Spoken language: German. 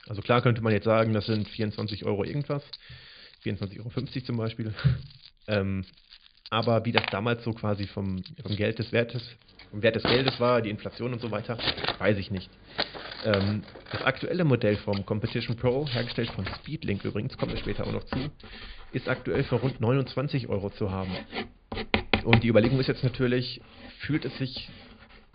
Also klar könnte man jetzt sagen, das sind 24 Euro irgendwas. 24,50 Euro zum Beispiel. Ähm, aber wie das damals so quasi vom, vom Geld des Wertes, vom Wert des Geldes war, die Inflation und so weiter, weiß ich nicht. Ähm, das aktuelle Modell vom Competition Pro, hergestellt von Speedlink übrigens, kommt mir später auch noch zu, ist aktuell für rund 29 Euro zu haben. Und die Überlegung ist jetzt natürlich: fühlt es sich